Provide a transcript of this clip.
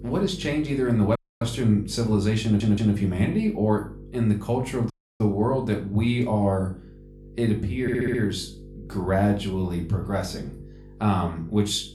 what has changed either in the Western civilization of humanity or. In the culture of the world, that we are, it appears, gradually progressing, um, which,